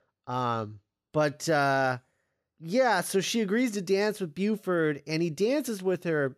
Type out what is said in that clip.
Um, but uh, yeah, so she agrees to dance with Buford, and he dances with her.